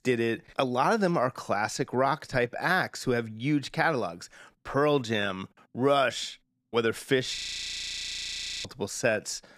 did it. A lot of them are classic rock type acts who have huge catalogs Pearl Jam, Rush, whether Fish multiple sets.